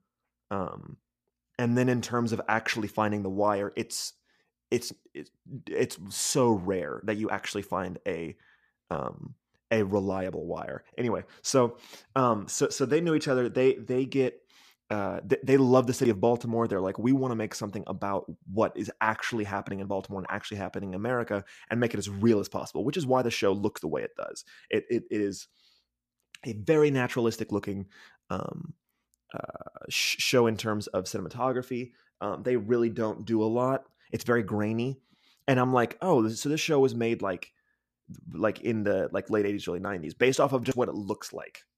um, and then in terms of actually finding the wire, it's it's it's, it's so rare that you actually find a um, a reliable wire. Anyway, so um, so so they knew each other. They they get. Uh, they, they love the city of Baltimore. They're like, we want to make something about what is actually happening in Baltimore and actually happening in America and make it as real as possible, which is why the show looks the way it does. It, it, it is a very naturalistic looking um, uh, sh- show in terms of cinematography. Um, they really don't do a lot, it's very grainy. And I'm like, oh, this is, so this show was made like like in the like late 80s early 90s based off of just what it looks like